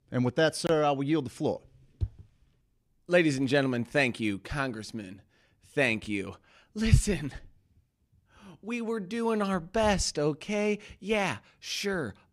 And with that, sir, I will yield the floor. Ladies and gentlemen, thank you. Congressman, thank you. Listen, we were doing our best, okay? Yeah, sure,